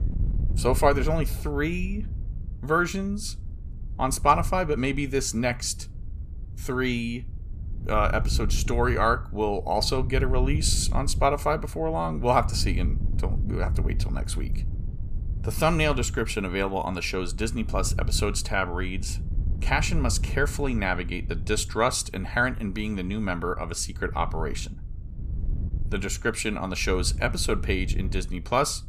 So far, there's only three versions on Spotify, but maybe this next three. Uh, episode story arc will also get a release on Spotify before long. We'll have to see and we we'll have to wait till next week. The thumbnail description available on the show's Disney Plus episodes tab reads, Cashin must carefully navigate the distrust inherent in being the new member of a secret operation. The description on the show's episode page in Disney Plus